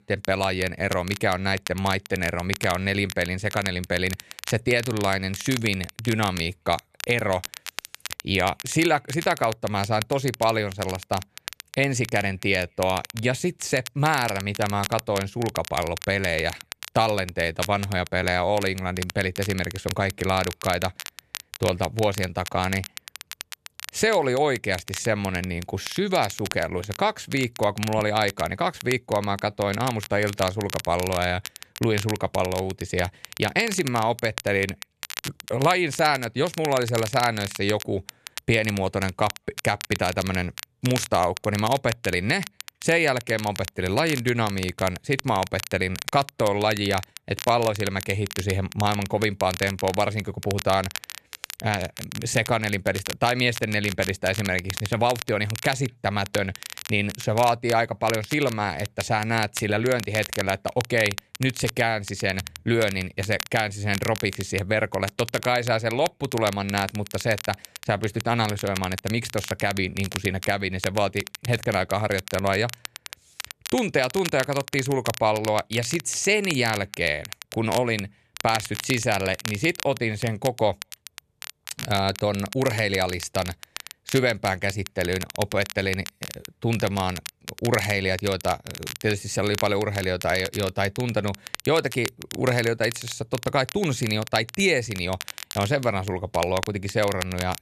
pelaajien ero, mikä on näiden maitten ero, mikä on nelinpelin, sekanelinpelin, se tietynlainen syvin dynamiikka ero. Ja sillä, sitä kautta mä saan tosi paljon sellaista ensikäden tietoa ja sitten se määrä, mitä mä katoin sulkapallopelejä, tallenteita, vanhoja pelejä, All Englandin pelit esimerkiksi on kaikki laadukkaita tuolta vuosien takaa, niin se oli oikeasti semmoinen niin kuin syvä sukellus. Ja kaksi viikkoa, kun mulla oli aikaa, niin kaksi viikkoa mä katoin aamusta iltaan sulkapalloa ja luin sulkapallouutisia. Ja ensin mä opettelin lajin säännöt. Jos mulla oli siellä säännöissä joku pienimuotoinen kappi, käppi tai tämmöinen musta aukko, niin mä opettelin ne. Sen jälkeen mä opettelin lajin dynamiikan. Sitten mä opettelin kattoon lajia, että pallosilmä kehittyi siihen maailman kovimpaan tempoon, varsinkin kun puhutaan sekan elinperistä tai miesten elinperistä esimerkiksi, niin se vauhti on ihan käsittämätön, niin se vaatii aika paljon silmää, että sä näet sillä lyöntihetkellä, että okei, nyt se käänsi sen lyönnin ja se käänsi sen dropiksi siihen verkolle. Totta kai sä sen lopputuleman näet, mutta se, että sä pystyt analysoimaan, että miksi tuossa kävi niin kuin siinä kävi, niin se vaati hetken aikaa harjoittelua ja tunteja, tunteja, katsottiin sulkapalloa ja sitten sen jälkeen, kun olin päässyt sisälle, niin sitten otin sen koko tuon urheilijalistan syvempään käsittelyyn. Opettelin tuntemaan urheilijat, joita tietysti siellä oli paljon urheilijoita, ei, joita ei tuntenut. Joitakin urheilijoita itse asiassa totta kai tunsin jo tai tiesin jo. Ja on sen verran sulkapalloa kuitenkin seurannut ja,